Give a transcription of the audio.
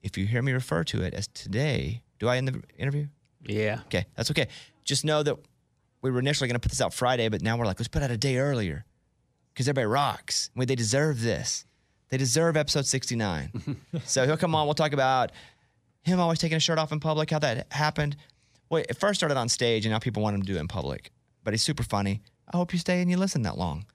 If you hear me refer to it as today, do I end the interview? Yeah. Okay, that's okay. Just know that we were initially going to put this out Friday, but now we're like, let's put it out a day earlier. Cause everybody rocks. Wait, I mean, they deserve this. They deserve episode sixty nine. so he'll come on. We'll talk about him always taking a shirt off in public. How that happened. Well, it first started on stage, and now people want him to do it in public. But he's super funny. I hope you stay and you listen that long.